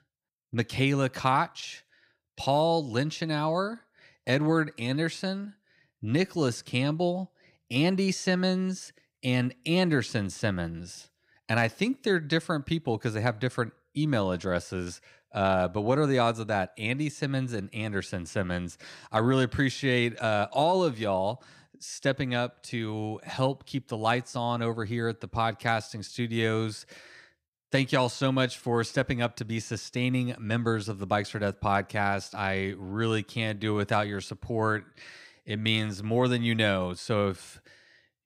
Michaela Koch, Paul Lynchenauer, Edward Anderson, Nicholas Campbell, Andy Simmons, and Anderson Simmons. And I think they're different people because they have different email addresses. Uh, but what are the odds of that? Andy Simmons and Anderson Simmons. I really appreciate uh, all of y'all stepping up to help keep the lights on over here at the podcasting studios. Thank y'all so much for stepping up to be sustaining members of the Bikes for Death podcast. I really can't do it without your support. It means more than you know. So if,